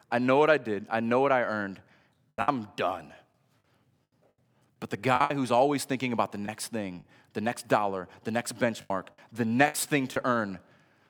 I know what I did, I know what I earned, and I'm done. But the guy who's always thinking about the next thing, the next dollar, the next benchmark, the next thing to earn,